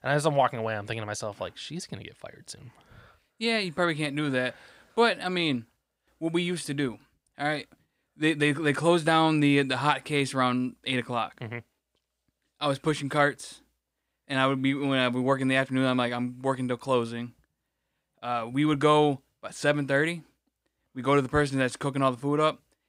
and as i'm walking away i'm thinking to myself like she's gonna get fired soon yeah you probably can't do that but i mean what we used to do all right they they they closed down the the hot case around eight o'clock mm-hmm. i was pushing carts and i would be when i would work in the afternoon i'm like i'm working till closing uh, we would go by 730 we go to the person that's cooking all the food up